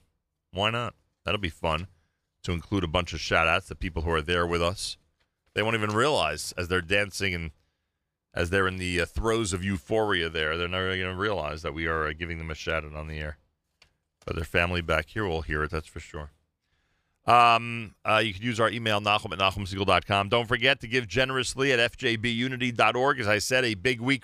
Why not? That'll be fun to include a bunch of shout-outs to people who are there with us. They won't even realize as they're dancing and as they're in the throes of euphoria there, they're not going to realize that we are giving them a shout-out on the air. But their family back here will hear it, that's for sure. Um, uh, you can use our email, nachum at nachumsegal.com. Don't forget to give generously at fjbunity.org. As I said, a big